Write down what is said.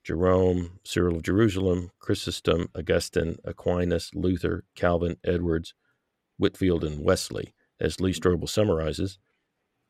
Jerome, Cyril of Jerusalem, Chrysostom, Augustine, Aquinas, Luther, Calvin, Edwards, Whitfield, and Wesley. As Lee Strobel summarizes,